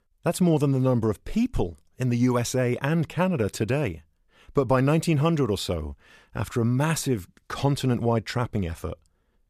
That's more than the number of people in the USA and Canada today. But by 1900 or so, after a massive continent-wide trapping effort,